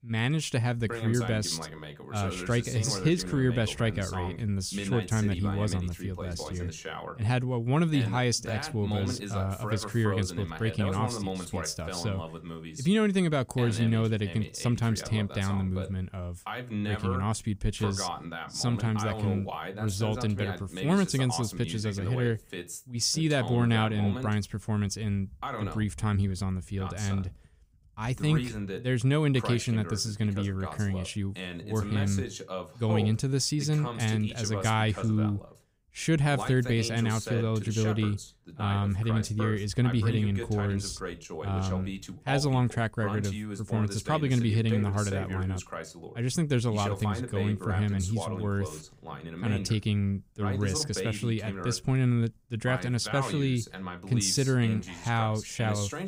managed to have the career best uh, strike his, his career best strikeout rate in the short time that he was on the field last year, and had well, one of the highest ex-WOBAs uh, of his career against both breaking and off speed stuff. So, if you know anything about cores, you know that it can sometimes tamp down the movement of breaking and off speed pitches. Sometimes that can result in better performance against those pitches as a hitter we see that borne out in brian's performance in the brief time he was on the field and i think there's no indication that this is going to be a recurring issue for him going into the season and as a guy who should have third base and outfield eligibility um, heading into the year is going to be hitting in cores um, has a long track record of performance is probably going to be hitting in the heart of that lineup i just think there's a lot of things going for him and he's worth Kind of taking the risk, especially at this point in the, the draft, and especially considering how shallow